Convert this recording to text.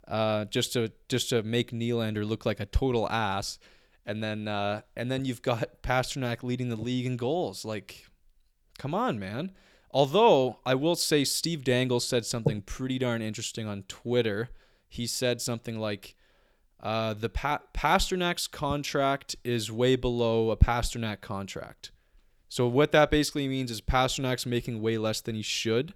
uh, just to just to make Nylander look like a total ass, and then, uh, and then you've got Pasternak leading the league in goals. Like, come on, man. Although I will say Steve Dangle said something pretty darn interesting on Twitter. He said something like, uh, "The pa- Pasternak's contract is way below a Pasternak contract." So what that basically means is Pasternak's making way less than he should.